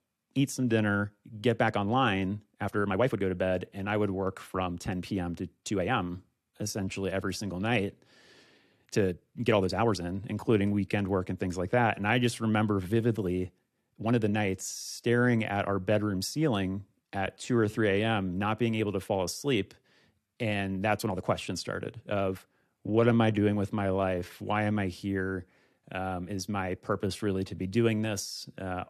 eat some dinner, get back online after my wife would go to bed and i would work from 10 p.m. to 2 a.m. essentially every single night to get all those hours in including weekend work and things like that and i just remember vividly one of the nights staring at our bedroom ceiling at 2 or 3 a.m. not being able to fall asleep and that's when all the questions started of what am i doing with my life why am i here um, is my purpose really to be doing this?